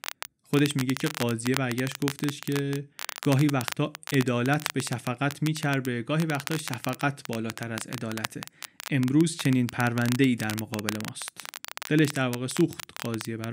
خودش میگه که قاضی برگشت گفتش که گاهی وقتا عدالت به شفقت میچربه گاهی وقتا شفقت بالاتر از عدالته امروز چنین پرونده ای در مقابل ماست دلش در واقع سوخت قاضیه